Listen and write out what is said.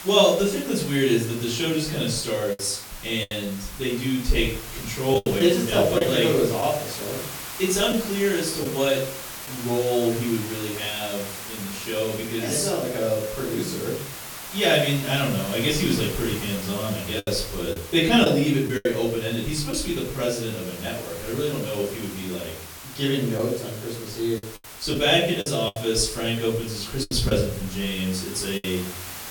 well the thing that's weird is that the show just kind of starts and they do take control away they from they just him, tell frank but, like, to go to his office right it's unclear as to what Role he would really have in the show because yeah, he's not like a producer, yeah. I mean, I don't know, I guess he was like pretty hands on, I guess, but they kind of leave it very open ended. He's supposed to be the president of a network, I really don't know if he would be like giving notes on Christmas Eve. So, back in his office, Frank opens his Christmas present from James. It's a